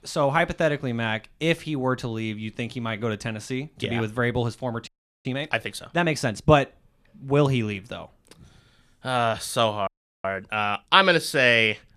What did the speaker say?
so, hypothetically, Mac, if he were to leave, you think he might go to Tennessee to yeah. be with Vrabel, his former teammate? I think so. That makes sense, but will he leave though uh so hard uh i'm going to say